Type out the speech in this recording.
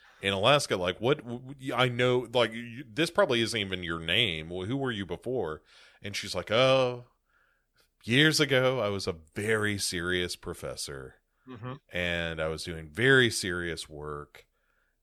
in Alaska. Like, what I know, like, this probably isn't even your name. Well, who were you before? And she's like, Oh, years ago, I was a very serious professor mm-hmm. and I was doing very serious work.